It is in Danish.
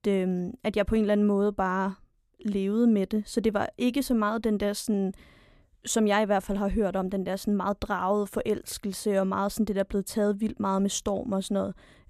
øh, at, jeg på en eller anden måde bare levede med det. Så det var ikke så meget den der sådan, som jeg i hvert fald har hørt om, den der sådan meget draget forelskelse, og meget sådan det, der er blevet taget vildt meget med storm og sådan noget.